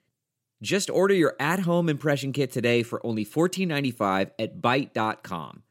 Just order your at home impression kit today for only $14.95 at bite.com.